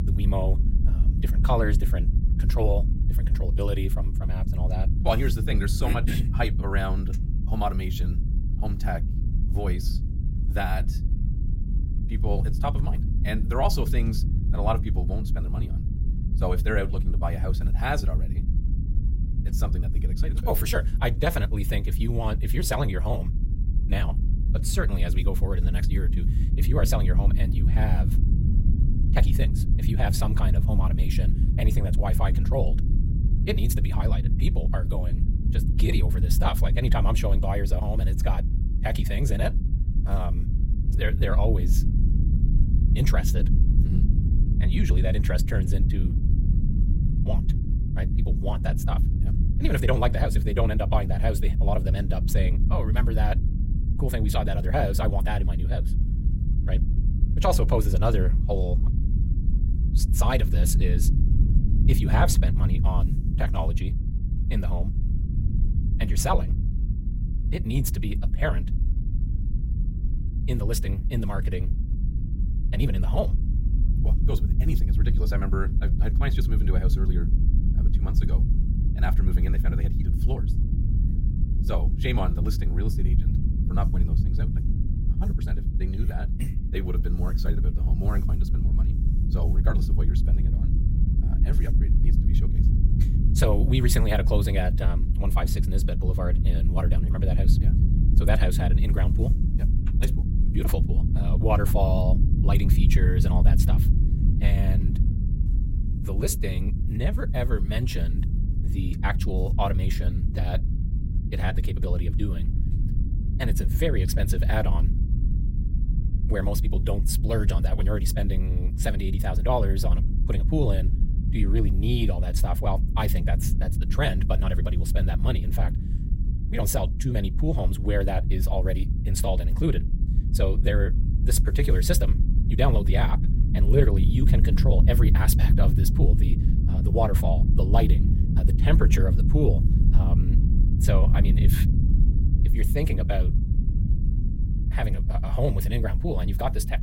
the Wemo, um, different colors different control different controllability from from apps and all that well and here's the thing there's so much hype around home automation home tech Voice that people, it's top of mind. And there are also things that a lot of people won't spend their money on. So if they're out looking to buy a house and it has it already, it's something that they get excited about. Oh, for sure. I definitely think if you want, if you're selling your home now, but certainly as we go forward in the next year or two, if you are selling your home and you have. Techie things. If you have some kind of home automation, anything that's Wi Fi controlled, it needs to be highlighted. People are going just giddy over this stuff. Like anytime I'm showing buyers a home and it's got techie things in it, um, they're, they're always interested. Mm-hmm. And usually that interest turns into want right people want that stuff yeah and even if they don't like the house if they don't end up buying that house they a lot of them end up saying oh remember that cool thing we saw that other house i want that in my new house right which also poses another whole side of this is if you have spent money on technology in the home and you're selling it needs to be apparent in the listing, in the marketing, and even in the home. Well, it goes with it. anything. It's ridiculous. I remember I've, I had clients just move into a house earlier, about uh, two months ago. And after moving in, they found out they had heated floors. So shame on the listing real estate agent for not pointing those things out. Like, 100% if they knew that. They would have been more excited about the home, more inclined to spend more money. So, regardless of what you're spending it on, uh, every upgrade needs to be showcased. So, we recently had a closing at um, 156 Nisbet Boulevard in Waterdown. You remember that house? Yeah. So, that house had an in ground pool. Yeah. Nice pool. Beautiful pool. Uh, waterfall, lighting features, and all that stuff. And. The listing never ever mentioned the actual automation that it had the capability of doing, and it's a very expensive add on where most people don't splurge on that when you're already spending seventy 000, eighty thousand dollars on a putting a pool in. Do you really need all that stuff? Well, I think that's that's the trend, but not everybody will spend that money in fact. We don't sell too many pool homes where that is already installed and included so there this particular system you download the app and literally you can control every aspect of this pool the uh, the waterfall the lighting uh, the temperature of the pool um, so i mean if if you're thinking about having a, a home with an in-ground pool and you've got this